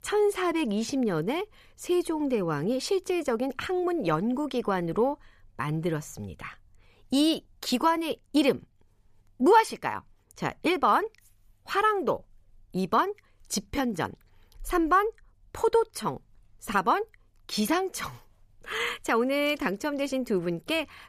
1420년에 세종대왕이 실질적인 학문 연구기관으로 만들었습니다. 이 기관의 이름, 무엇일까요? 자, 1번, 화랑도, 2번, 집현전, 3번, 포도청, 4번, 기상청. 자, 오늘 당첨되신 두 분께